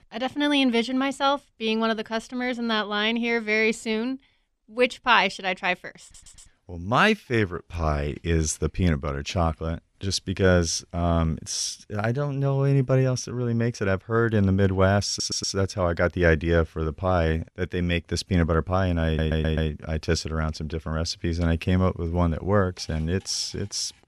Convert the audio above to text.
I definitely envision myself being one of the customers in that line here very soon. Which pie should I try first? Well, my favorite pie is the peanut butter chocolate just because um, it's I don't know anybody else that really makes it I've heard in the Midwest that's how I got the idea for the pie that they make this peanut butter pie and I, I tested around some different recipes and I came up with one that works and it's it's